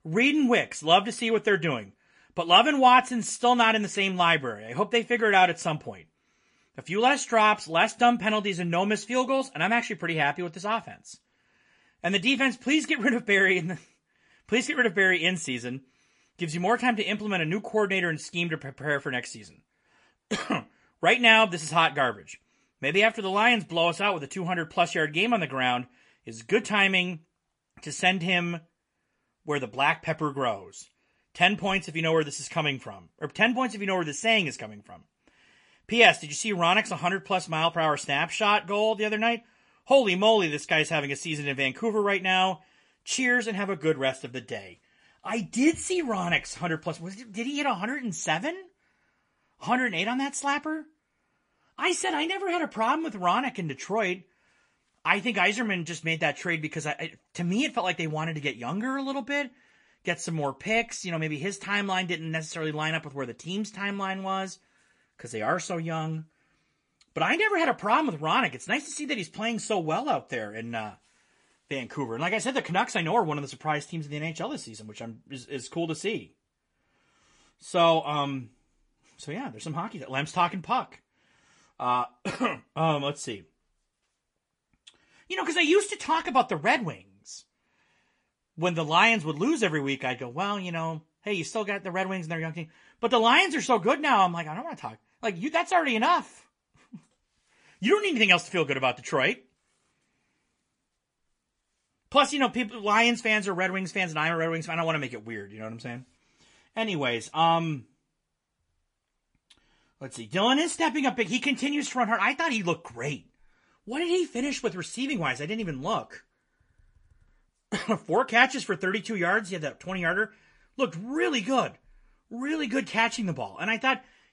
Reed and Wicks. Love to see what they're doing. But Love and Watson's still not in the same library. I hope they figure it out at some point. A few less drops, less dumb penalties, and no missed field goals, and I'm actually pretty happy with this offense and the defense. Please get rid of Barry. In the, please get rid of Barry in season. Gives you more time to implement a new coordinator and scheme to prepare for next season. right now, this is hot garbage. Maybe after the Lions blow us out with a 200-plus yard game on the ground, is good timing to send him where the black pepper grows. Ten points if you know where this is coming from, or ten points if you know where this saying is coming from. Yes, did you see Ronix 100 plus mile per hour snapshot goal the other night? Holy moly, this guy's having a season in Vancouver right now. Cheers and have a good rest of the day. I did see Ronix 100 plus. Was, did he hit 107? 108 on that slapper? I said I never had a problem with Ronick in Detroit. I think Iserman just made that trade because I, I, to me it felt like they wanted to get younger a little bit, get some more picks, you know, maybe his timeline didn't necessarily line up with where the team's timeline was because they are so young. But I never had a problem with Ronick. It's nice to see that he's playing so well out there in uh, Vancouver. And like I said, the Canucks I know are one of the surprise teams in the NHL this season, which I'm, is, is cool to see. So, um so yeah, there's some hockey that Lem's talking puck. Uh um, let's see. You know, cuz I used to talk about the Red Wings. When the Lions would lose every week, I'd go, "Well, you know, Hey, you still got the Red Wings and their young team. But the Lions are so good now. I'm like, I don't want to talk. Like, you that's already enough. you don't need anything else to feel good about Detroit. Plus, you know, people Lions fans are Red Wings fans, and I'm a Red Wings fan. I don't want to make it weird. You know what I'm saying? Anyways, um. Let's see. Dylan is stepping up big. He continues to run hard. I thought he looked great. What did he finish with receiving wise? I didn't even look. Four catches for 32 yards. He had that 20 yarder looked really good really good catching the ball and i thought